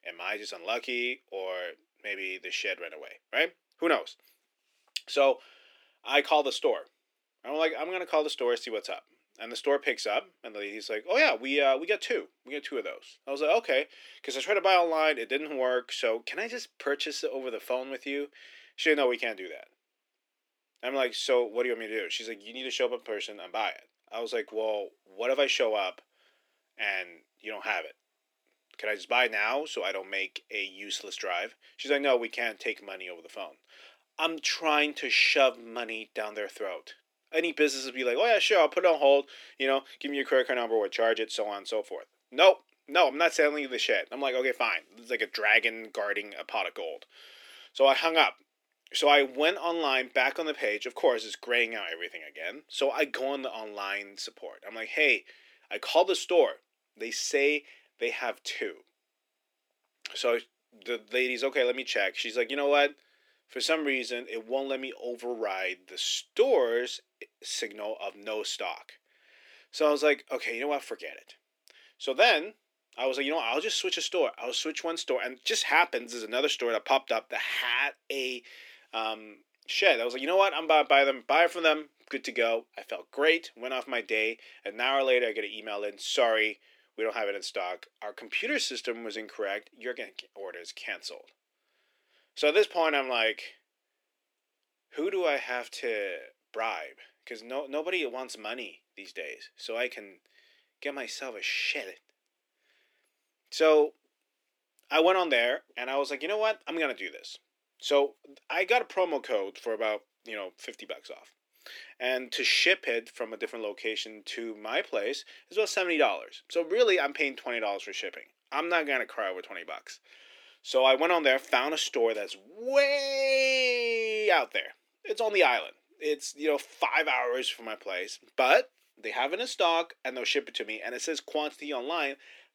Am I just unlucky? Or maybe the shed ran away, right? Who knows? So I call the store. I'm like, I'm going to call the store, see what's up. And the store picks up, and he's like, Oh, yeah, we uh, we got two. We got two of those. I was like, Okay. Because I tried to buy online, it didn't work. So can I just purchase it over the phone with you? She said, No, we can't do that. And I'm like, So what do you want me to do? She's like, You need to show up in person and buy it. I was like, Well, what if I show up and you don't have it? Can I just buy now so I don't make a useless drive? She's like, No, we can't take money over the phone. I'm trying to shove money down their throat. Any business would be like, Oh yeah, sure, I'll put it on hold, you know, give me your credit card number, we'll charge it, so on and so forth. Nope, no, I'm not selling you the shit. I'm like, okay, fine. It's like a dragon guarding a pot of gold. So I hung up. So I went online back on the page. Of course, it's graying out everything again. So I go on the online support. I'm like, hey, I called the store. They say they have two. So the ladies, okay, let me check. She's like, you know what? For some reason, it won't let me override the store's signal of no stock. So I was like, okay, you know what? Forget it. So then I was like, you know what? I'll just switch a store. I'll switch one store. And it just happens there's another store that popped up that had a um, shed. I was like, you know what? I'm about to buy them, buy from them. Good to go. I felt great. Went off my day. An hour later, I get an email in. Sorry, we don't have it in stock. Our computer system was incorrect. Your order is canceled. So at this point, I'm like, who do I have to bribe? Because no, nobody wants money these days. So I can get myself a shit. So I went on there and I was like, you know what? I'm gonna do this. So I got a promo code for about you know 50 bucks off, and to ship it from a different location to my place is about 70 dollars. So really, I'm paying 20 dollars for shipping. I'm not gonna cry over 20 bucks. So I went on there, found a store that's way out there. It's on the island. It's, you know, five hours from my place, but they have it in stock and they'll ship it to me. And it says quantity online.